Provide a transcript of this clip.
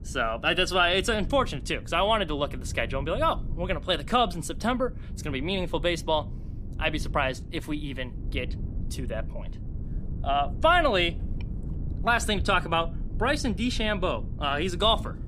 so, that's why it's unfortunate, too, because I wanted to look at the schedule and be like, oh, we're going to play the Cubs in September. It's going to be meaningful baseball. I'd be surprised if we even get to that point. Uh, finally, last thing to talk about: Bryson DeChambeau. Uh, he's a golfer.